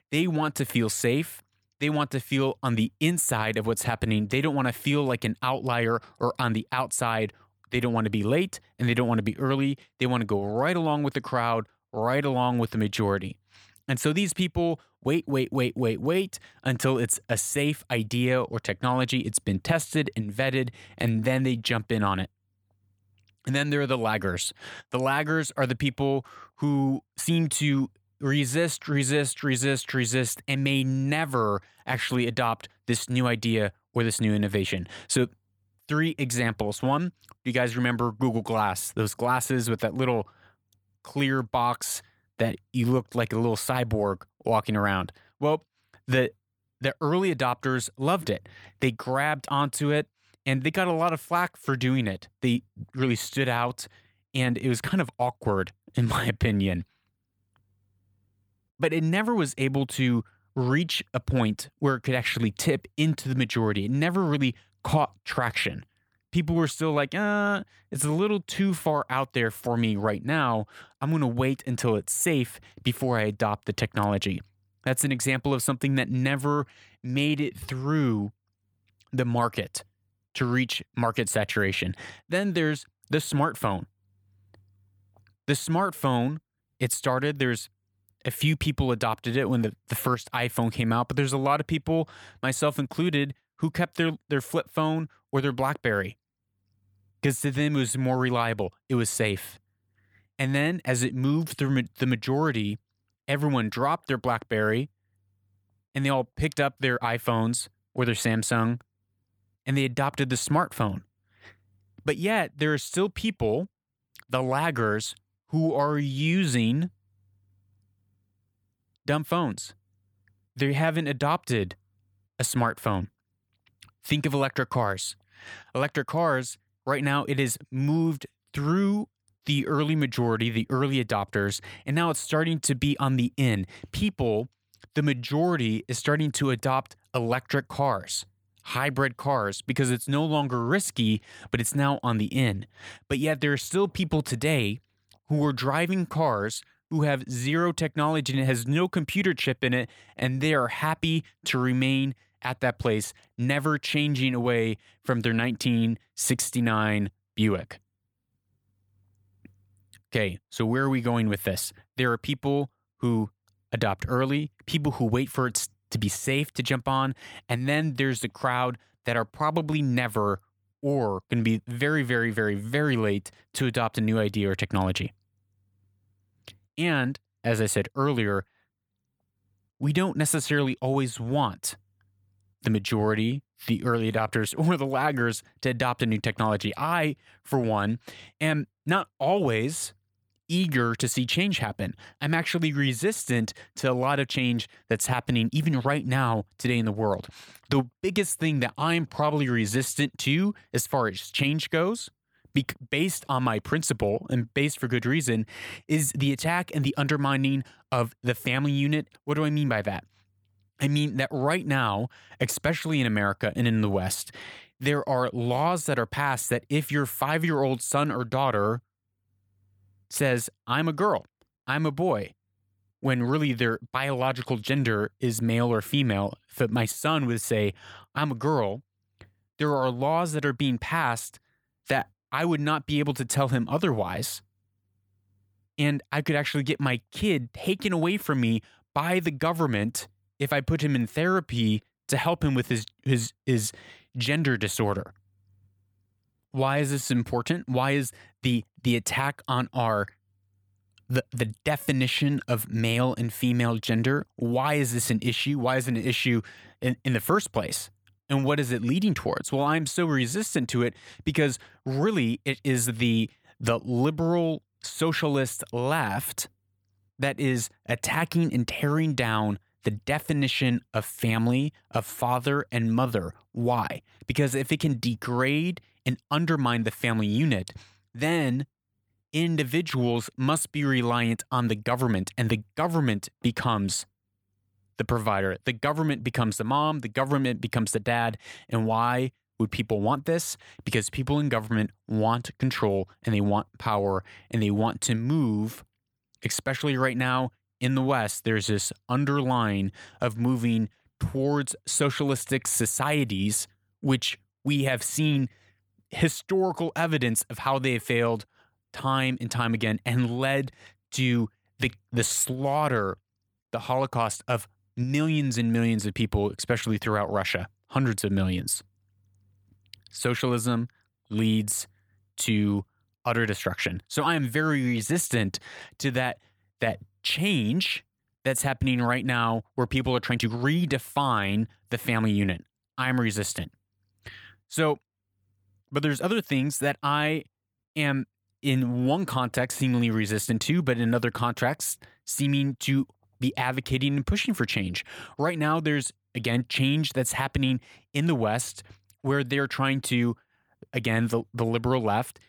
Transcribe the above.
they want to feel safe. They want to feel on the inside of what's happening. They don't want to feel like an outlier or on the outside. They don't want to be late and they don't want to be early. They want to go right along with the crowd, right along with the majority. And so these people wait, wait, wait, wait, wait until it's a safe idea or technology. It's been tested and vetted, and then they jump in on it. And then there are the laggers. The laggers are the people who seem to resist, resist, resist, resist, and may never actually adopt this new idea or this new innovation. So, three examples. One, you guys remember Google Glass, those glasses with that little clear box. That you looked like a little cyborg walking around. Well, the, the early adopters loved it. They grabbed onto it and they got a lot of flack for doing it. They really stood out and it was kind of awkward, in my opinion. But it never was able to reach a point where it could actually tip into the majority, it never really caught traction people were still like, uh, ah, it's a little too far out there for me right now. i'm going to wait until it's safe before i adopt the technology. that's an example of something that never made it through the market to reach market saturation. then there's the smartphone. the smartphone, it started. there's a few people adopted it when the, the first iphone came out, but there's a lot of people, myself included, who kept their, their flip phone or their blackberry. Because to them it was more reliable, it was safe. And then, as it moved through the majority, everyone dropped their BlackBerry and they all picked up their iPhones or their Samsung, and they adopted the smartphone. But yet there are still people, the laggers, who are using dumb phones. They haven't adopted a smartphone. Think of electric cars. electric cars. Right now it has moved through the early majority, the early adopters, and now it's starting to be on the in. People, the majority is starting to adopt electric cars, hybrid cars, because it's no longer risky, but it's now on the in. But yet there are still people today who are driving cars who have zero technology and it has no computer chip in it, and they are happy to remain at that place never changing away from their 1969 Buick. Okay, so where are we going with this? There are people who adopt early, people who wait for it to be safe to jump on, and then there's the crowd that are probably never or can be very very very very late to adopt a new idea or technology. And as I said earlier, we don't necessarily always want the majority, the early adopters, or the laggers to adopt a new technology. I, for one, am not always eager to see change happen. I'm actually resistant to a lot of change that's happening even right now, today in the world. The biggest thing that I'm probably resistant to, as far as change goes, based on my principle and based for good reason, is the attack and the undermining of the family unit. What do I mean by that? I mean that right now especially in America and in the West there are laws that are passed that if your 5-year-old son or daughter says I'm a girl, I'm a boy when really their biological gender is male or female if my son would say I'm a girl there are laws that are being passed that I would not be able to tell him otherwise and I could actually get my kid taken away from me by the government if i put him in therapy to help him with his, his his gender disorder. why is this important? why is the the attack on our the, the definition of male and female gender? why is this an issue? why is it an issue in, in the first place? and what is it leading towards? well, i'm so resistant to it because really it is the the liberal socialist left that is attacking and tearing down the definition of family, of father and mother. Why? Because if it can degrade and undermine the family unit, then individuals must be reliant on the government and the government becomes the provider. The government becomes the mom. The government becomes the dad. And why would people want this? Because people in government want control and they want power and they want to move, especially right now. In the West, there's this underlying of moving towards socialistic societies, which we have seen historical evidence of how they have failed time and time again and led to the the slaughter, the Holocaust of millions and millions of people, especially throughout Russia, hundreds of millions. Socialism leads to utter destruction. So I am very resistant to that that change that's happening right now where people are trying to redefine the family unit i'm resistant so but there's other things that i am in one context seemingly resistant to but in other contexts seeming to be advocating and pushing for change right now there's again change that's happening in the west where they're trying to again the, the liberal left